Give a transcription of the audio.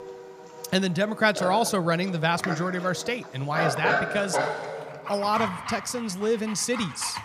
And then Democrats are also running the vast majority of our state. And why is that? Because a lot of Texans live in cities,